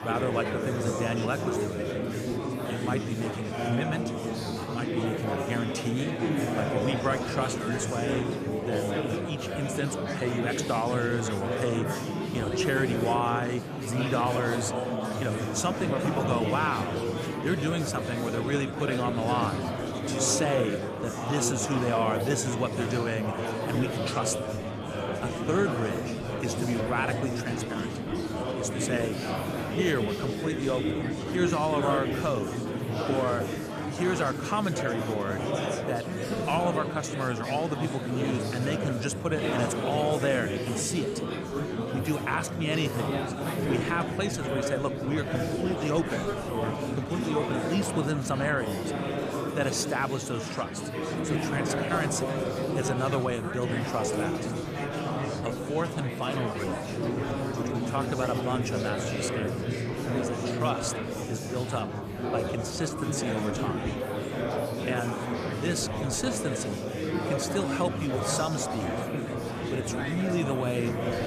Rather like the things that Daniel Eck was doing, it might be making a commitment, it might be making a guarantee. Like if we break trust in this way, then you know each instance will pay you X dollars or we'll pay, you know, charity Y, Z dollars you know something where people go wow they're doing something where they're really putting on the line to say that this is who they are this is what they're doing and we can trust them a third bridge is to be radically transparent it's to say here we're completely open here's all of our code or here's our commentary board that all of our customers or all the people can use and they can just put it and it's all there you can see it we do ask me anything. We have places where you say, look, we are completely open, or completely open at least within some areas that establish those trusts. So, transparency is another way of building trust fast. A fourth and final bridge, which we've talked about a bunch on Masters of Scale, is that trust is built up by consistency over time. And this consistency can still help you with some speed, but it's really the way